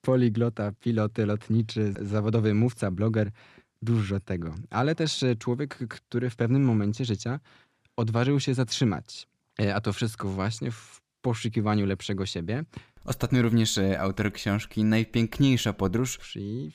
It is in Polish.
poliglota, piloty, lotniczy, zawodowy mówca, bloger. Dużo tego. Ale też człowiek, który w pewnym momencie życia odważył się zatrzymać. A to wszystko właśnie w poszukiwaniu lepszego siebie. Ostatnio również autor książki Najpiękniejsza podróż. I w